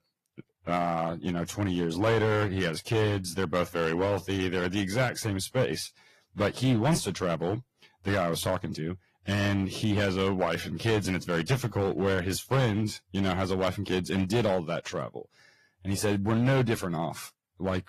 uh, you know 20 years later he has kids they're both very wealthy they're the exact same space but he wants to travel the guy i was talking to and he has a wife and kids and it's very difficult where his friend you know has a wife and kids and did all that travel and he said we're no different off